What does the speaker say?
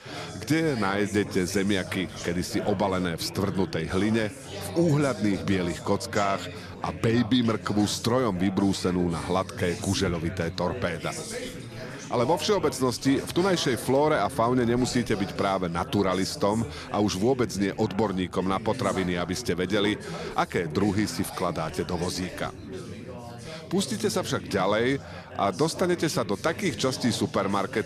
kde nájdete zemiaky, kedysi obalené v stvrdnutej hline, v úhľadných bielých kockách a baby mrkvu strojom vybrúsenú na hladké kuželovité torpéda. Ale vo všeobecnosti v tunajšej flóre a faune nemusíte byť práve naturalistom a už vôbec nie odborníkom na potraviny, aby ste vedeli, aké druhy si vkladáte do vozíka. Pustite sa však ďalej a dostanete sa do takých častí